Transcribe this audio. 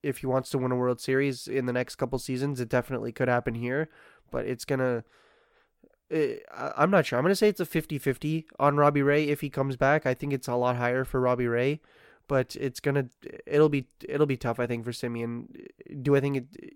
if he wants to win a world series in the next couple seasons, it definitely could happen here, but it's going it, to, I'm not sure. I'm going to say it's a 50, 50 on Robbie Ray. If he comes back, I think it's a lot higher for Robbie Ray, but it's going to, it'll be, it'll be tough. I think for Simeon, do I think it,